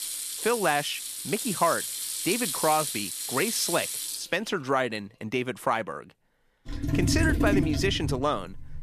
Phil Lesh, Mickey Hart, David Crosby, Grace Slick, Spencer Dryden, and David Freiberg. Considered by the musicians alone,